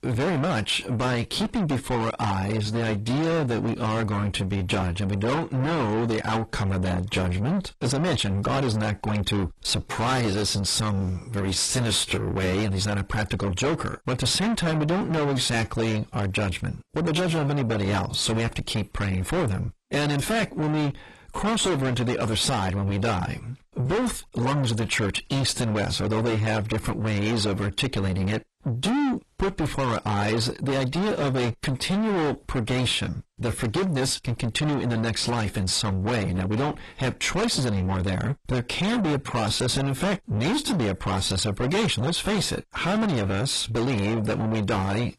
Very much by keeping before our eyes the idea that we are going to be judged, and we don't know the outcome of that judgment. As I mentioned, God is not going to surprise us in some very sinister way, and He's not a practical joker. But at the same time, we don't know exactly our judgment or the judgment of anybody else, so we have to keep praying for them. And in fact, when we cross over into the other side, when we die, both lungs of the church, east and west, although they have different ways of articulating it, do. Put before our eyes, the idea of a continual purgation, that forgiveness can continue in the next life in some way. Now, we don't have choices anymore there. But there can be a process, and in fact, needs to be a process of purgation. Let's face it. How many of us believe that when we die,